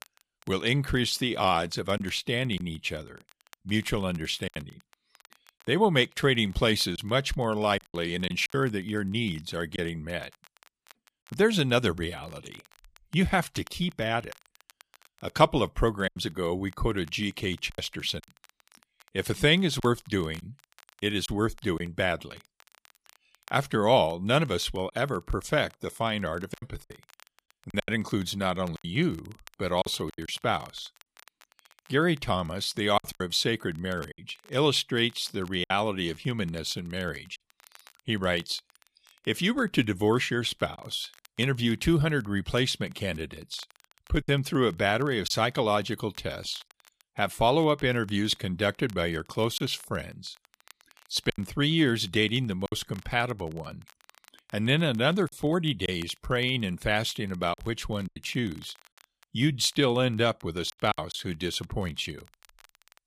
will increase the odds of understanding each other, mutual understanding. They will make trading places much more likely and ensure that your needs are getting met. But there's another reality you have to keep at it. A couple of programs ago, we quoted G.K. Chesterton. If a thing is worth doing, it is worth doing badly. After all, none of us will ever perfect the fine art of empathy, and that includes not only you, but also your spouse. Gary Thomas, the author of Sacred Marriage, illustrates the reality of humanness in marriage. He writes If you were to divorce your spouse, interview 200 replacement candidates, put them through a battery of psychological tests, have follow-up interviews conducted by your closest friends. Spend three years dating the most compatible one. And then another 40 days praying and fasting about which one to choose. You'd still end up with a spouse who disappoints you.